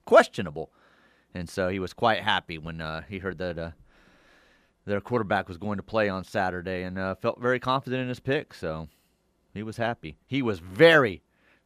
questionable." And so he was quite happy when uh, he heard that uh, their quarterback was going to play on Saturday and uh, felt very confident in his pick. So he was happy. He was very.